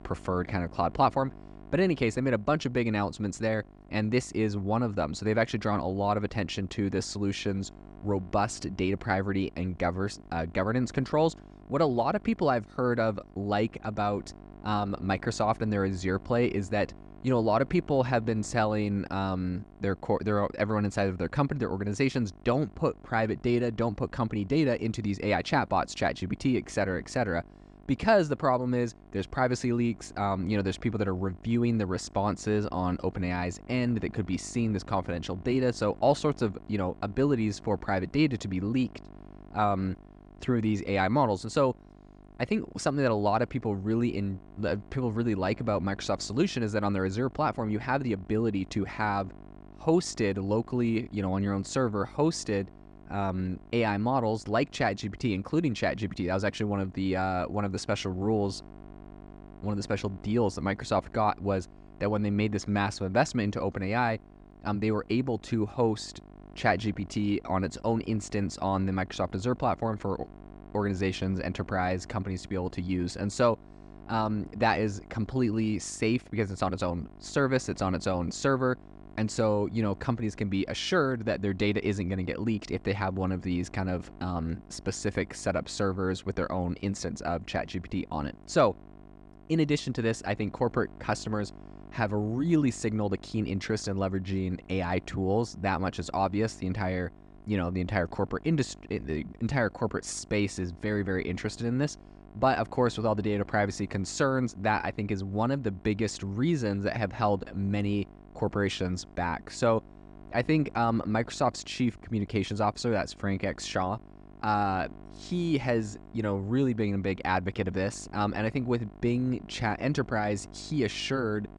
preferred kind of cloud platform. But in any case, they made a bunch of big announcements there, and this is one of them. So they've actually drawn a lot of attention to the solution's robust data privacy and gover- uh, governance controls. What a lot of people I've heard of, like about um, Microsoft and their Azure play is that, you know, a lot of people have been selling um, their core, their, everyone inside of their company, their organizations, don't put private data, don't put company data into these AI chatbots, ChatGPT, et cetera, et cetera because the problem is there's privacy leaks um, you know there's people that are reviewing the responses on openai's end that could be seen, this confidential data so all sorts of you know abilities for private data to be leaked um, through these ai models and so i think something that a lot of people really in people really like about Microsoft solution is that on their azure platform you have the ability to have hosted locally you know on your own server hosted um, ai models like chatgpt including chatgpt that was actually one of the uh, one of the special rules one of the special deals that microsoft got was that when they made this massive investment into openai um, they were able to host chatgpt on its own instance on the microsoft azure platform for organizations enterprise companies to be able to use and so um, that is completely safe because it's on its own service it's on its own server and so you know companies can be assured that their data isn't going to get leaked if they have one of these kind of um, specific setup servers with their own instance of chat gpt on it so in addition to this i think corporate customers have really signaled a keen interest in leveraging ai tools that much is obvious the entire you know the entire corporate industry the entire corporate space is very very interested in this but of course with all the data privacy concerns that i think is one of the biggest reasons that have held many corporations back. So I think um Microsoft's chief communications officer, that's Frank X Shaw, uh, he has, you know, really been a big advocate of this. Um, and I think with Bing Chat Enterprise, he assured